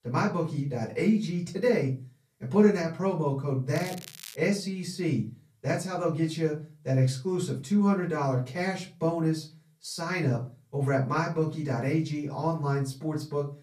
to mybookie.ag today and put in that promo code that SEC. That's how they'll get you that exclusive $200 cash bonus sign up over at mybookie.ag online Sportsbook.